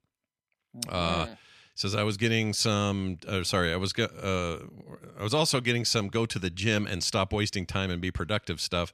Mm-hmm. Uh, Says I was getting some. Uh, sorry, I was. Go, uh, I was also getting some. Go to the gym and stop wasting time and be productive. Stuff,